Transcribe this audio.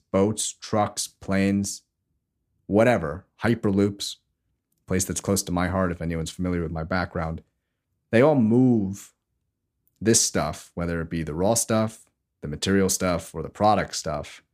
boats trucks planes whatever hyperloops place that's close to my heart if anyone's familiar with my background they all move this stuff, whether it be the raw stuff, the material stuff, or the product stuff,